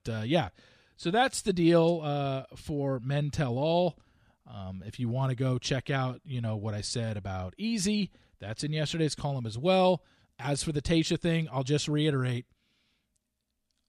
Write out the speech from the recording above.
uh, yeah. So that's the deal uh, for men tell all. Um, if you want to go check out, you know what I said about easy. That's in yesterday's column as well. As for the Tasha thing, I'll just reiterate.